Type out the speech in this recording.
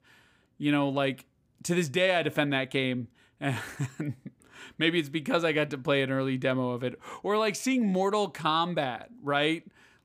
you know like to this day i defend that game and maybe it's because i got to play an early demo of it or like seeing mortal kombat right